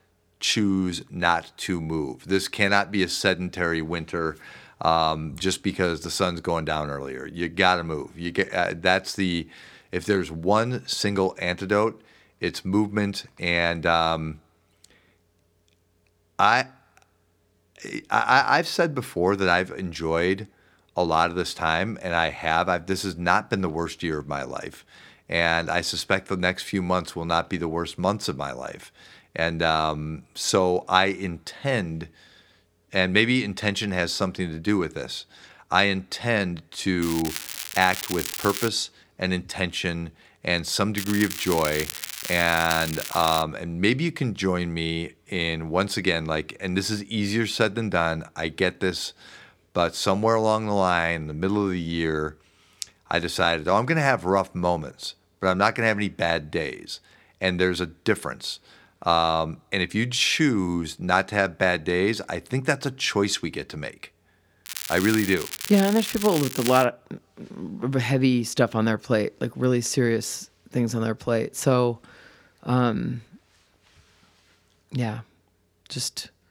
Choose not to move. This cannot be a sedentary winter um, just because the sun's going down earlier. You gotta move. You get, uh, that's the, if there's one single antidote, it's movement. And um, I, I, I've said before that I've enjoyed a lot of this time, and I have. I've, this has not been the worst year of my life. And I suspect the next few months will not be the worst months of my life. And, um, so I intend, and maybe intention has something to do with this. I intend to act with purpose and intention and some degree of joy. And um, and maybe you can join me in once again, like, and this is easier said than done. I get this, but somewhere along the line, in the middle of the year, I decided, oh, I'm going to have rough moments, but I'm not going to have any bad days. And there's a difference. Um, and if you choose not to have bad days, I think that's a choice we get to make. I really do. Yeah, and there's people with a lot of heavy stuff on their plate, like really serious things on their plate. So, um, yeah, just